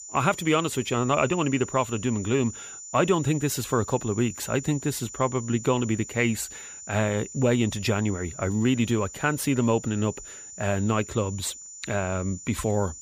I have to be honest with you and I don't want to be the prophet of doom and gloom I don't think this is for a couple of weeks I think this is probably going to be the case uh, way into January I really do I can't see them opening up uh, nightclubs um, before